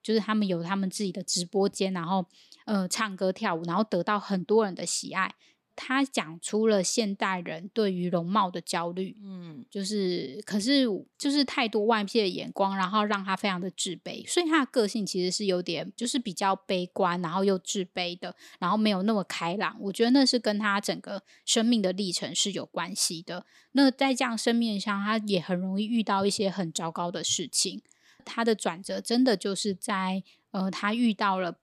就是他们有他们自己的直播间，然后呃唱歌跳舞，然后得到很多人的喜爱。他讲出了现代人对于容貌的焦虑，嗯，就是可是就是太多外界的眼光，然后让他非常的自卑，所以他的个性其实是有点就是比较悲观，然后又自卑的，然后没有那么开朗。我觉得那是跟他整个生命的历程是有关系的。那在这样生命上，他也很容易遇到一些很糟糕的事情。他的转折真的就是在。呃，他遇到